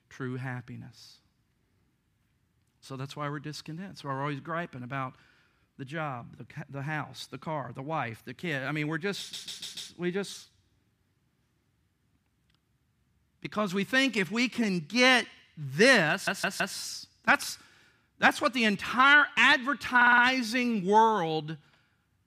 true happiness. So that's why we're discontent. So we're always griping about the job, the the house, the car, the wife, the kid. I mean, we're just, we just, because we think if we can get this, that's, that's what the entire advertising world